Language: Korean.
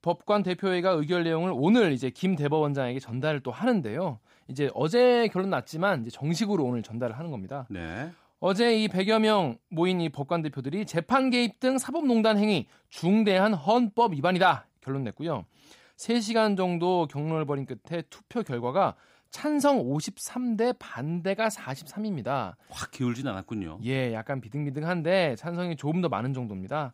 법관 대표회가 의결 내용을 오늘 이제 김 대법원장에게 전달을 또 하는데요. 이제 어제 결론 났지만 이제 정식으로 오늘 전달을 하는 겁니다. 네. 어제 이 백여 명 모인 이 법관 대표들이 재판 개입 등 사법 농단 행위 중대한 헌법 위반이다 결론 냈고요. 3 시간 정도 경론을 벌인 끝에 투표 결과가 찬성 53대 반대가 43입니다. 확 기울진 않았군요. 예, 약간 비등비등한데 찬성이 조금 더 많은 정도입니다.